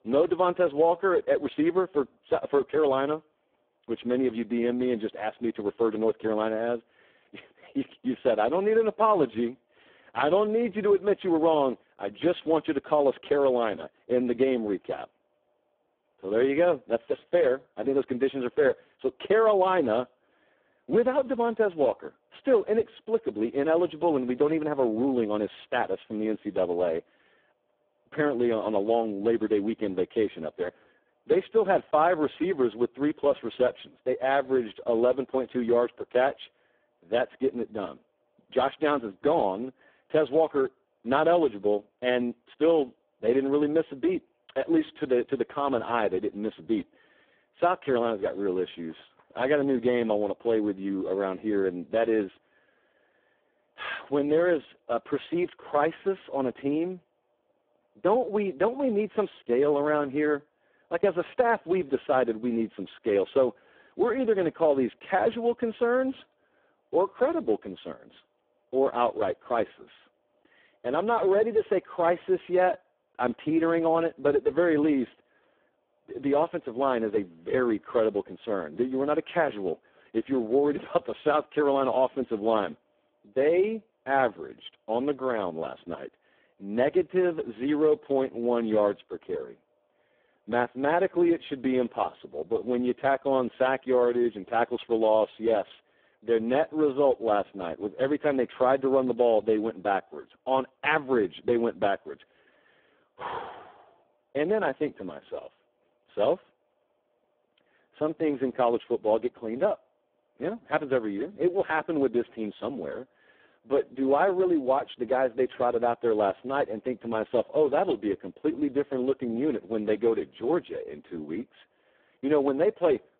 no Devontez Walker at, at receiver for, for Carolina, which many of you DM me and just asked me to refer to North Carolina as. You, you, you said, I don't need an apology. I don't need you to admit you were wrong. I just want you to call us Carolina in the game recap. So, there you go. That's, that's fair. I think those conditions are fair. So, Carolina. Without Devontae Walker, still inexplicably ineligible, and we don't even have a ruling on his status from the NCAA. Apparently, on a long Labor Day weekend vacation up there, they still had five receivers with three plus receptions. They averaged 11.2 yards per catch. That's getting it done. Josh Downs is gone. Tez Walker not eligible, and still they didn't really miss a beat. At least to the to the common eye, they didn't miss a beat. South Carolina's got real issues. I got a new game I want to play with you around here, and that is when there is a perceived crisis on a team, don't we, don't we need some scale around here? Like, as a staff, we've decided we need some scale. So, we're either going to call these casual concerns or credible concerns or outright crisis. And I'm not ready to say crisis yet, I'm teetering on it, but at the very least, the offensive line is a very credible concern you were not a casual if you're worried about the South Carolina offensive line. They averaged on the ground last night negative 0.1 yards per carry. Mathematically, it should be impossible, but when you tack on sack yardage and tackles for loss, yes, their net result last night was every time they tried to run the ball, they went backwards. On average, they went backwards. And then I think to myself, Self, some things in college football get cleaned up. You know, happens every year. It will happen with this team somewhere. But do I really watch the guys they trotted out there last night and think to myself, oh, that'll be a completely different looking unit when they go to Georgia in two weeks? You know, when they play